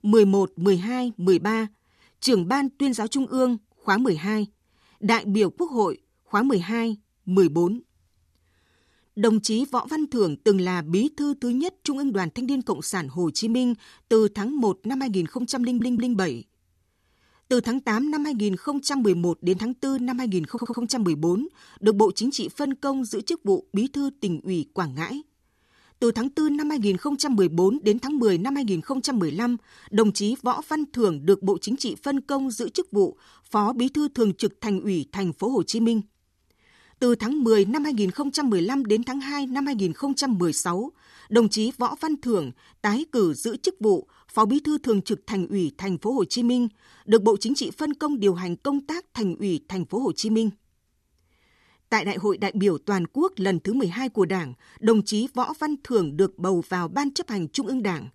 11-12-13, trưởng ban tuyên giáo Trung ương khóa 12, đại biểu Quốc hội khóa 12-14. Đồng chí Võ Văn Thưởng từng là Bí thư thứ nhất Trung ương Đoàn Thanh niên Cộng sản Hồ Chí Minh từ tháng 1 năm 2007. Từ tháng 8 năm 2011 đến tháng 4 năm 2014, được Bộ Chính trị phân công giữ chức vụ Bí thư Tỉnh ủy Quảng Ngãi. Từ tháng 4 năm 2014 đến tháng 10 năm 2015, đồng chí Võ Văn Thưởng được Bộ Chính trị phân công giữ chức vụ Phó Bí thư Thường trực Thành ủy Thành phố Hồ Chí Minh từ tháng 10 năm 2015 đến tháng 2 năm 2016, đồng chí Võ Văn Thưởng tái cử giữ chức vụ Phó Bí thư thường trực Thành ủy Thành phố Hồ Chí Minh, được Bộ Chính trị phân công điều hành công tác Thành ủy Thành phố Hồ Chí Minh. Tại Đại hội đại biểu toàn quốc lần thứ 12 của Đảng, đồng chí Võ Văn Thưởng được bầu vào Ban Chấp hành Trung ương Đảng.